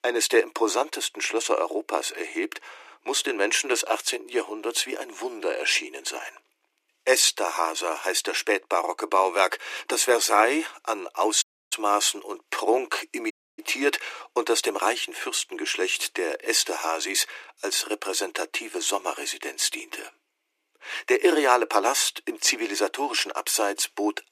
eines der imposantesten Schlösser Europas erhebt, muss den Menschen des 18. Jahrhunderts wie ein Wunder erschienen sein. Esterhaser heißt das spätbarocke Bauwerk, das Versailles an Ausmaßen und Prunk imitiert und das dem reichen Fürstengeschlecht der Esterhasis als repräsentative Sommerresidenz diente. Der irreale Palast im zivilisatorischen Abseits bot